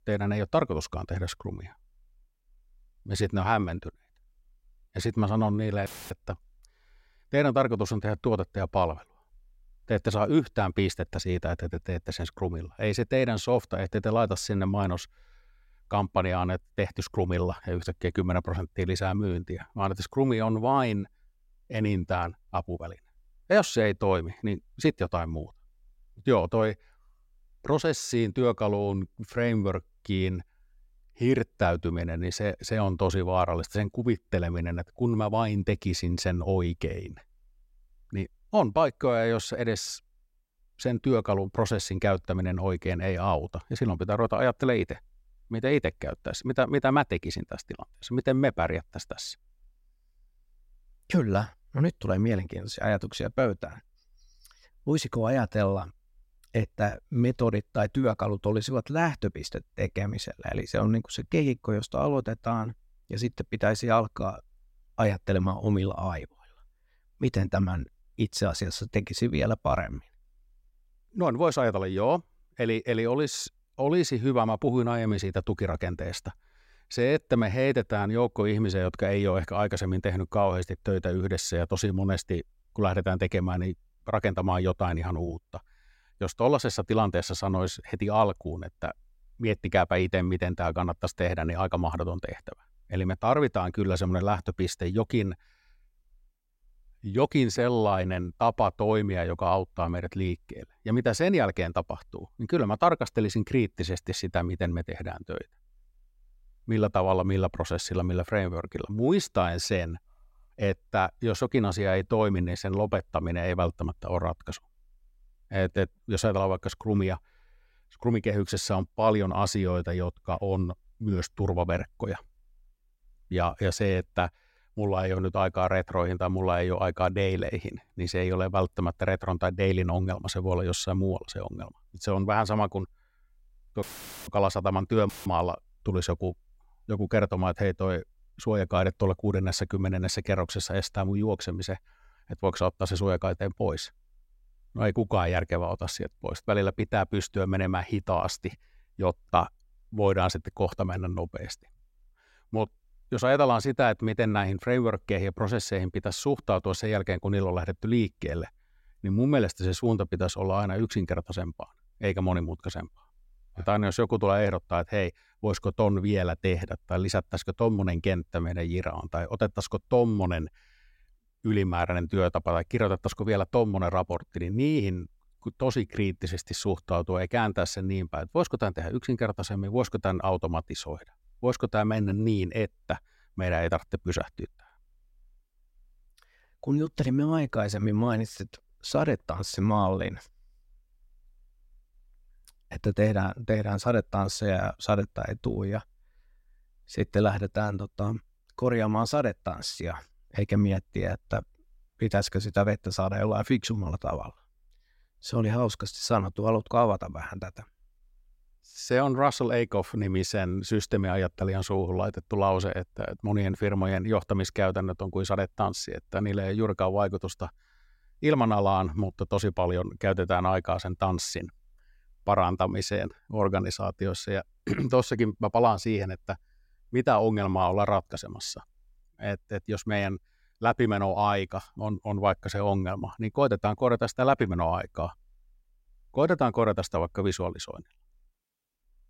teidän ei ole tarkoituskaan tehdä skrumia. Ja sitten ne on hämmentyneet. Ja sitten mä sanon niille, että teidän tarkoitus on tehdä tuotetta ja palvelua. Te ette saa yhtään pistettä siitä, että te, te teette sen skrumilla. Ei se teidän softa, ettei te, te laita sinne mainos kampanjaan, että tehty Scrumilla ja yhtäkkiä 10 prosenttia lisää myyntiä, vaan että Scrumi on vain enintään apuväline. Ja jos se ei toimi, niin sitten jotain muuta. Mutta joo, toi prosessiin, työkaluun, frameworkkiin hirttäytyminen, niin se, se, on tosi vaarallista. Sen kuvitteleminen, että kun mä vain tekisin sen oikein, niin on paikkoja, jos edes sen työkalun prosessin käyttäminen oikein ei auta. Ja silloin pitää ruveta ajattelemaan itse. Miten mitä itse käyttäisi? Mitä mä tekisin tässä tilanteessa? Miten me pärjättäisiin tässä? Kyllä. No nyt tulee mielenkiintoisia ajatuksia pöytään. Voisiko ajatella, että metodit tai työkalut olisivat lähtöpiste tekemisellä? Eli se on niin kuin se kehikko, josta aloitetaan. Ja sitten pitäisi alkaa ajattelemaan omilla aivoilla. Miten tämän itse asiassa tekisi vielä paremmin? No niin voisi ajatella joo. Eli, eli olisi olisi hyvä, mä puhuin aiemmin siitä tukirakenteesta. Se, että me heitetään joukko ihmisiä, jotka ei ole ehkä aikaisemmin tehnyt kauheasti töitä yhdessä ja tosi monesti, kun lähdetään tekemään, niin rakentamaan jotain ihan uutta. Jos tuollaisessa tilanteessa sanoisi heti alkuun, että miettikääpä itse, miten tämä kannattaisi tehdä, niin aika mahdoton tehtävä. Eli me tarvitaan kyllä semmoinen lähtöpiste, jokin jokin sellainen tapa toimia, joka auttaa meidät liikkeelle. Ja mitä sen jälkeen tapahtuu, niin kyllä mä tarkastelisin kriittisesti sitä, miten me tehdään töitä. Millä tavalla, millä prosessilla, millä frameworkilla. Muistaen sen, että jos jokin asia ei toimi, niin sen lopettaminen ei välttämättä ole ratkaisu. Et, et, jos ajatellaan vaikka Scrumia. Scrumikehyksessä on paljon asioita, jotka on myös turvaverkkoja. Ja, ja se, että mulla ei ole nyt aikaa retroihin tai mulla ei ole aikaa deileihin, niin se ei ole välttämättä retron tai deilin ongelma, se voi olla jossain muualla se ongelma. Se on vähän sama kuin tuo Kalasataman työmaalla tulisi joku, joku kertomaan, että hei toi suojakaide tuolla kuudennessa kerroksessa estää mun juoksemisen, että voiko ottaa se suojakaiteen pois. No ei kukaan järkevä ota sieltä pois. Välillä pitää pystyä menemään hitaasti, jotta voidaan sitten kohta mennä nopeasti. Mutta jos ajatellaan sitä, että miten näihin frameworkkeihin ja prosesseihin pitäisi suhtautua sen jälkeen, kun niillä on lähdetty liikkeelle, niin mun mielestä se suunta pitäisi olla aina yksinkertaisempaa, eikä monimutkaisempaa. tai jos joku tulee ehdottaa, että hei, voisiko ton vielä tehdä, tai lisättäisikö tommonen kenttä meidän jiraan, tai otettaisiko tommonen ylimääräinen työtapa, tai kirjoitettaisiko vielä tommonen raportti, niin niihin tosi kriittisesti suhtautuu, ei kääntää sen niin päin, että voisiko tämän tehdä yksinkertaisemmin, voisiko tämän automatisoida voisiko tämä mennä niin, että meidän ei tarvitse pysähtyä tähän. Kun juttelimme aikaisemmin, mainitsit sadetanssimallin, että tehdään, tehdään, sadetansseja ja sadetta ei ja sitten lähdetään tota, korjaamaan sadetanssia, eikä miettiä, että pitäisikö sitä vettä saada jollain fiksummalla tavalla. Se oli hauskasti sanottu. Haluatko avata vähän tätä? Se on Russell Aikoff-nimisen systeemiajattelijan suuhun laitettu lause, että monien firmojen johtamiskäytännöt on kuin sadetanssi, että niille ei juurikaan vaikutusta ilmanalaan, mutta tosi paljon käytetään aikaa sen tanssin parantamiseen organisaatioissa. Ja tuossakin mä palaan siihen, että mitä ongelmaa ollaan ratkaisemassa. Että jos meidän läpimenoaika on vaikka se ongelma, niin koitetaan korjata sitä läpimenoaikaa. Koitetaan korjata sitä vaikka visualisoinnilla